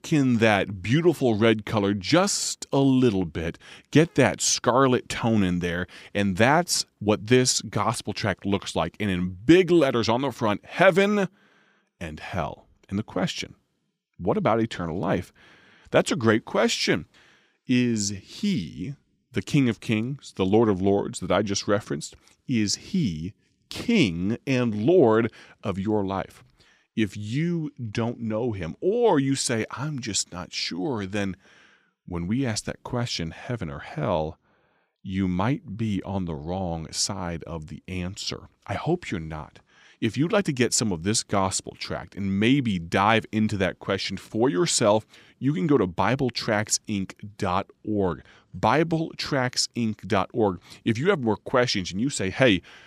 that beautiful red color just a little bit get that scarlet tone in there and that's what this gospel track looks like and in big letters on the front heaven and hell and the question what about eternal life that's a great question is he the King of Kings, the Lord of Lords, that I just referenced, is He King and Lord of your life? If you don't know Him, or you say, I'm just not sure, then when we ask that question, heaven or hell, you might be on the wrong side of the answer. I hope you're not. If you'd like to get some of this gospel tract and maybe dive into that question for yourself, you can go to BibleTractsInc.org. BibleTracksInc.org. If you have more questions and you say, hey,